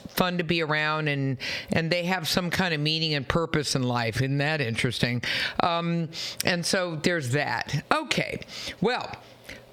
fun to be around and and they have some kind of meaning and purpose in life. Isn't that interesting? Um and so there's that. Okay. Well,